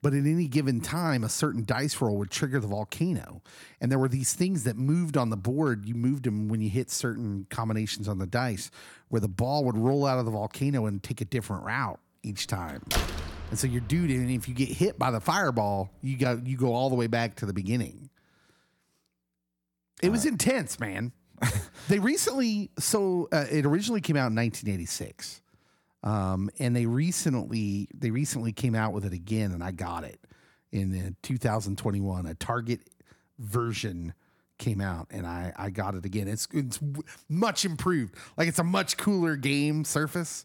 but at any given time a certain dice roll would trigger the volcano and there were these things that moved on the board you moved them when you hit certain combinations on the dice where the ball would roll out of the volcano and take a different route each time and so you're dude and if you get hit by the fireball you go you go all the way back to the beginning it uh, was intense man they recently so uh, it originally came out in 1986 um, and they recently, they recently came out with it again, and I got it in the 2021. A Target version came out, and I I got it again. It's it's much improved. Like it's a much cooler game surface.